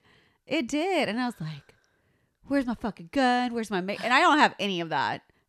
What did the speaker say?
it did. And I was like, "Where's my fucking gun? Where's my..." Ma-? And I don't have any of that.